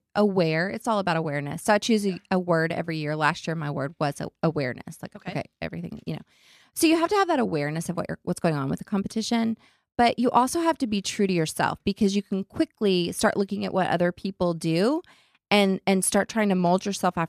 aware it's all about awareness so i choose yeah. a, a word every year last year my word was awareness like okay. okay everything you know so you have to have that awareness of what you're, what's going on with the competition but you also have to be true to yourself because you can quickly start looking at what other people do and and start trying to mold yourself